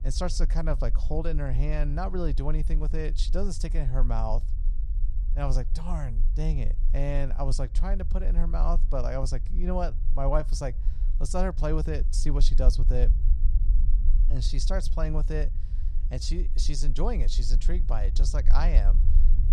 and starts to kind of like hold it in her hand not really do anything with it she doesn't stick it in her mouth and i was like darn dang it and i was like trying to put it in her mouth but like, i was like you know what my wife was like let's let her play with it see what she does with it and she starts playing with it and she she's enjoying it she's intrigued by it just like i am